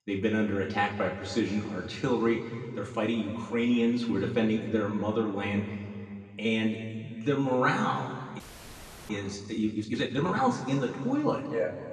They've been under attack by precision artillery. They're fighting Ukrainians who are defending their motherland and their morale is you you said their morale's in the toilet yeah.